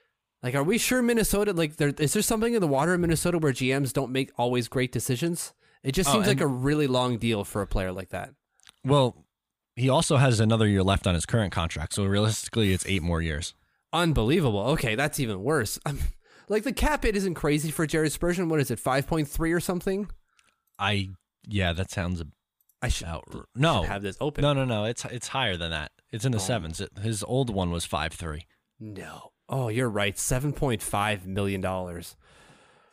Like, are we sure Minnesota, like, there, is there something in the water in Minnesota where GMs don't make always great decisions? It just uh, seems and- like a really long deal for a player like that. Well, he also has another year left on his current contract. So realistically, it's eight more years. Unbelievable. Okay, that's even worse. Um, like the cap, it isn't crazy for Jerry Spurgeon. What is it? Five point three or something? I yeah, that sounds. A- I should out- no should have this open. No, no, no. It's it's higher than that. It's in the oh. sevens. His old one was five three. No. Oh, you're right. Seven point five million dollars.